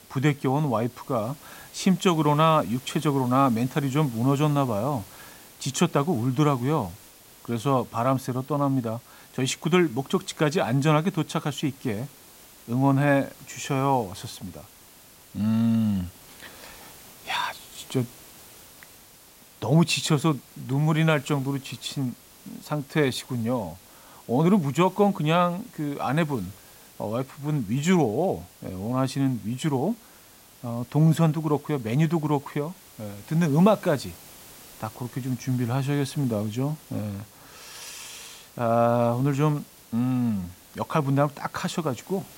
부대껴온 와이프가 심적으로나 육체적으로나 멘탈이 좀 무너졌나봐요. 지쳤다고 울더라고요 그래서 바람 새로 떠납니다. 저희 식구들 목적지까지 안전하게 도착할 수 있게. 응원해 주셔요, 없었습니다. 음, 야 진짜 너무 지쳐서 눈물이 날 정도로 지친 상태시군요. 오늘은 무조건 그냥 그 아내분, 어, 와이프분 위주로 예, 원하시는 위주로 어, 동선도 그렇고요, 메뉴도 그렇고요, 예, 듣는 음악까지 다 그렇게 좀 준비를 하셔야겠습니다, 그죠? 예. 아 오늘 좀. 역할 분담을 딱 하셔가지고